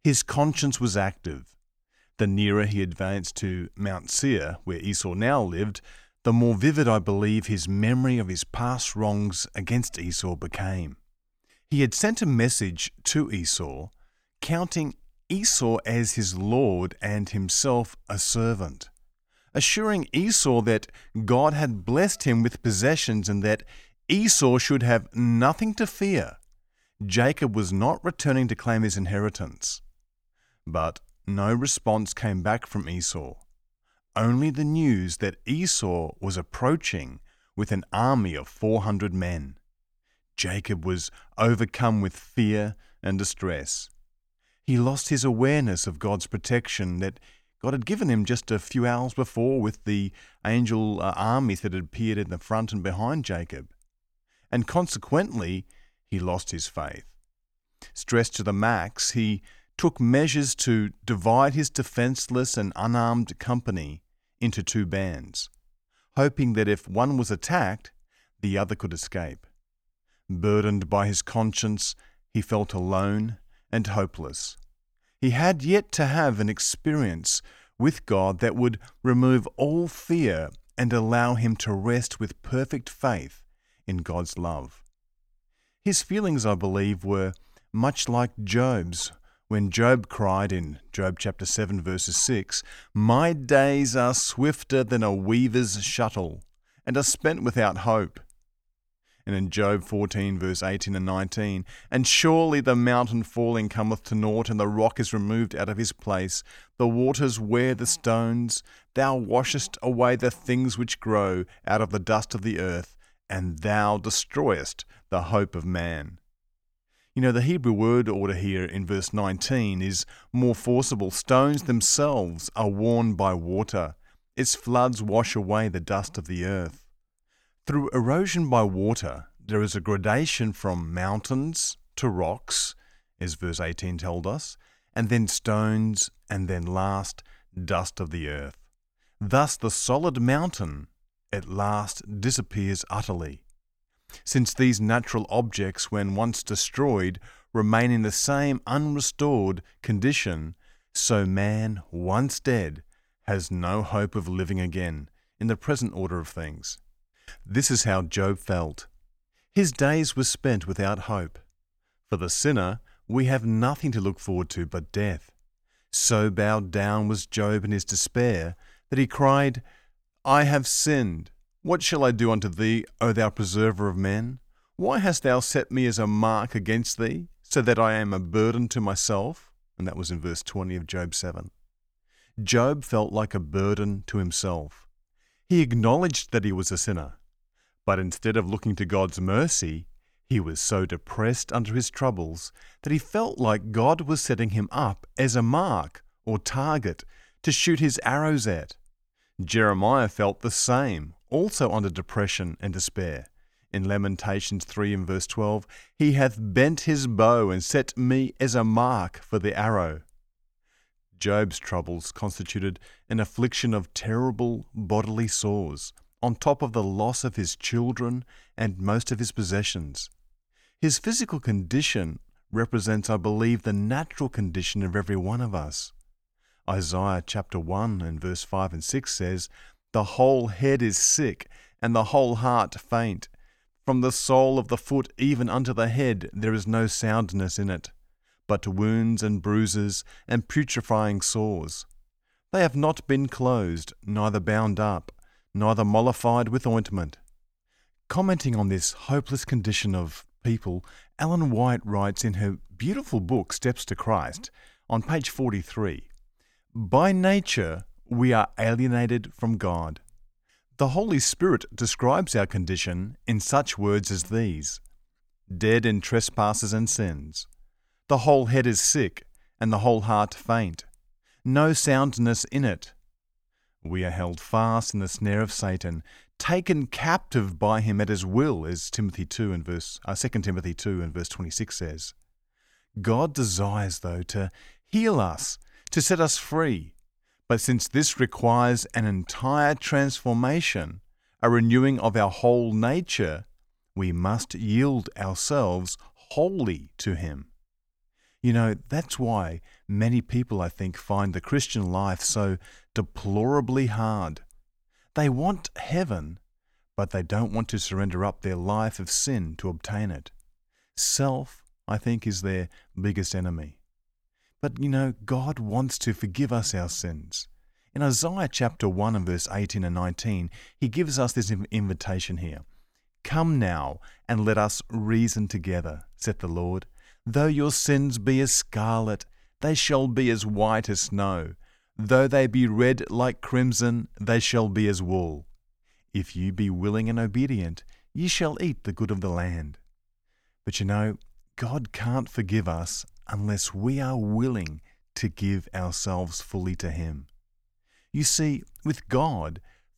His conscience was active; the nearer he advanced to Mount Seir, where Esau now lived, the more vivid I believe his memory of his past wrongs against Esau became. He had sent a message to Esau, counting Esau as his lord and himself a servant. Assuring Esau that God had blessed him with possessions and that Esau should have nothing to fear. Jacob was not returning to claim his inheritance. But no response came back from Esau, only the news that Esau was approaching with an army of four hundred men. Jacob was overcome with fear and distress. He lost his awareness of God's protection that God had given him just a few hours before with the angel uh, armies that had appeared in the front and behind Jacob, and consequently he lost his faith. Stressed to the max, he took measures to divide his defenceless and unarmed company into two bands, hoping that if one was attacked, the other could escape. Burdened by his conscience, he felt alone and hopeless he had yet to have an experience with god that would remove all fear and allow him to rest with perfect faith in god's love his feelings i believe were much like job's when job cried in job chapter 7 verse 6 my days are swifter than a weaver's shuttle and are spent without hope and in Job 14, verse 18 and 19, And surely the mountain falling cometh to naught, and the rock is removed out of his place, the waters wear the stones, thou washest away the things which grow out of the dust of the earth, and thou destroyest the hope of man. You know, the Hebrew word order here in verse 19 is more forcible. Stones themselves are worn by water, its floods wash away the dust of the earth through erosion by water there is a gradation from mountains to rocks as verse 18 told us and then stones and then last dust of the earth thus the solid mountain at last disappears utterly since these natural objects when once destroyed remain in the same unrestored condition so man once dead has no hope of living again in the present order of things This is how Job felt. His days were spent without hope. For the sinner, we have nothing to look forward to but death. So bowed down was Job in his despair that he cried, I have sinned. What shall I do unto thee, O thou preserver of men? Why hast thou set me as a mark against thee, so that I am a burden to myself? And that was in verse twenty of Job seven. Job felt like a burden to himself. He acknowledged that he was a sinner. But instead of looking to God's mercy, he was so depressed under his troubles that he felt like God was setting him up as a mark or target to shoot his arrows at. Jeremiah felt the same also under depression and despair. In Lamentations three and verse twelve, "He hath bent his bow and set me as a mark for the arrow." Job's troubles constituted an affliction of terrible bodily sores on top of the loss of his children and most of his possessions his physical condition represents i believe the natural condition of every one of us isaiah chapter one and verse five and six says the whole head is sick and the whole heart faint from the sole of the foot even unto the head there is no soundness in it but wounds and bruises and putrefying sores they have not been closed neither bound up Neither mollified with ointment. Commenting on this hopeless condition of people, Ellen White writes in her beautiful book Steps to Christ, on page 43, By nature we are alienated from God. The Holy Spirit describes our condition in such words as these Dead in trespasses and sins. The whole head is sick, and the whole heart faint. No soundness in it. We are held fast in the snare of Satan, taken captive by him at his will, as Timothy 2, in verse, uh, 2 Timothy 2 and verse 26 says. God desires, though, to heal us, to set us free. But since this requires an entire transformation, a renewing of our whole nature, we must yield ourselves wholly to him. You know, that's why many people I think find the Christian life so deplorably hard. They want heaven, but they don't want to surrender up their life of sin to obtain it. Self, I think, is their biggest enemy. But you know, God wants to forgive us our sins. In Isaiah chapter one and verse eighteen and nineteen, he gives us this invitation here. Come now and let us reason together, said the Lord though your sins be as scarlet they shall be as white as snow though they be red like crimson they shall be as wool if you be willing and obedient ye shall eat the good of the land. but you know god can't forgive us unless we are willing to give ourselves fully to him you see with god